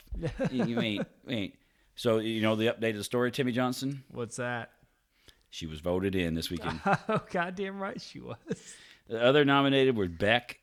you, you ain't, you ain't. So, you know, the update of the story of Timmy Johnson? What's that? She was voted in this weekend. Oh, Goddamn right, she was. The other nominated were Beck,